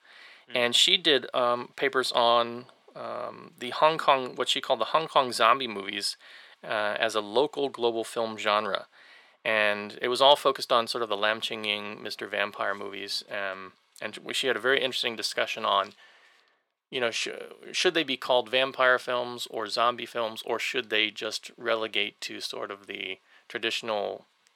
And she did um, papers on um, the Hong Kong, what she called the Hong Kong zombie movies. Uh, as a local global film genre and it was all focused on sort of the lam ching mr vampire movies um, and we she had a very interesting discussion on you know sh- should they be called vampire films or zombie films or should they just relegate to sort of the traditional